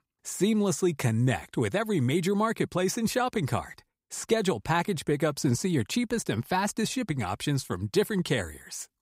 Seamlessly connect with every major marketplace and shopping cart. Schedule package pickups and see your cheapest and fastest shipping options from different carriers.